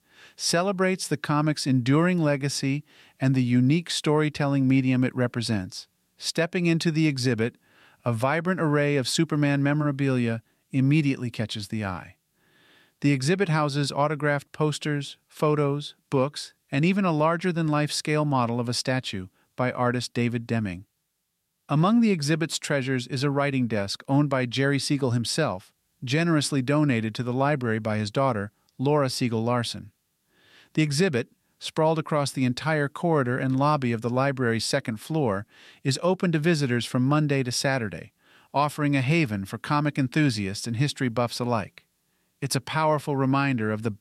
celebrates the comic's enduring legacy and the unique storytelling medium it represents. Stepping into the exhibit, a vibrant array of Superman memorabilia immediately catches the eye. The exhibit houses autographed posters, photos, books, and even a larger-than-life scale model of a statue by artist David Deming. Among the exhibit's treasures is a writing desk owned by Jerry Siegel himself, generously donated to the library by his daughter, Laura Siegel Larson. The exhibit, sprawled across the entire corridor and lobby of the library's second floor, is open to visitors from Monday to Saturday, offering a haven for comic enthusiasts and history buffs alike. It's a powerful reminder of the